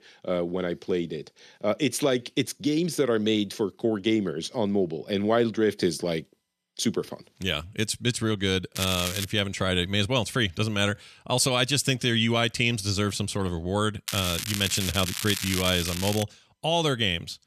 uh, when I played it. Uh, It's like it's games that are made for core gamers on mobile. And Wild Drift is like super fun. Yeah, it's it's real good. Uh, And if you haven't tried it, may as well. It's free. Doesn't matter. Also, I just think their UI teams deserve some sort of reward. You mentioned how great the UI is on mobile. All their games.